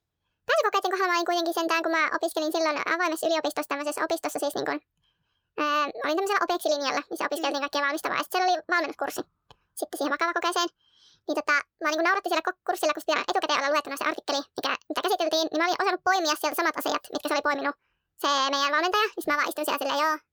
Pääsykokeiden kohdalla mä olin kuitenkin sentään, kun mä opiskelin silloin avoimessa yliopistossa, tämmöisessä opistossa, siis niin kuin. Öö, mä olin tämmöisellä opex missä opiskeltiin mm. kaikkea valmistavaa. Ja sitten siellä oli valmennuskurssi sitten siihen vakava kokeeseen. Niin tota, mä niinku nauratti siellä kurssilla, kun sitten pitää etukäteen olla luettuna se artikkeli, mikä, mitä käsiteltiin. Niin mä olin osannut poimia sieltä samat asiat, mitkä se oli poiminut se meidän valmentaja. Niin mä vaan istuin siellä silleen, joo,